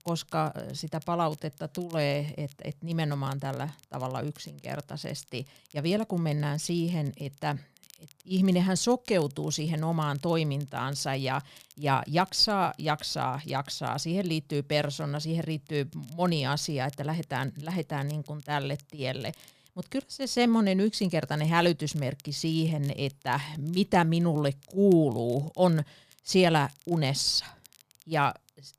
koska sitä palautetta tulee et, et nimenomaan tällä tavalla yksinkertaisesti. Ja vielä kun mennään siihen, että et ihminenhän sokeutuu siihen omaan toimintaansa ja, ja jaksaa, jaksaa, jaksaa. Siihen liittyy persona, siihen liittyy moni asia, että lähdetään, lähdetään niin kuin tälle tielle. Mutta kyllä se semmoinen yksinkertainen hälytysmerkki siihen, että mitä minulle kuuluu, on siellä unessa. Ja